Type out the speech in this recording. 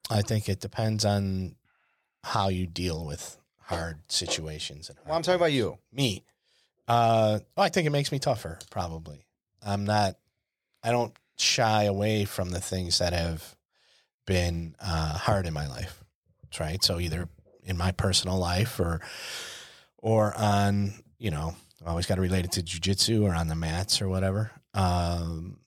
I think it depends on how you deal with hard situations. Hard well, I'm times. talking about you, me. Uh, oh, I think it makes me tougher. Probably, I'm not. I don't shy away from the things that have been uh, hard in my life. Right? So either in my personal life, or or on you know, I always got to relate it to jujitsu or on the mats or whatever.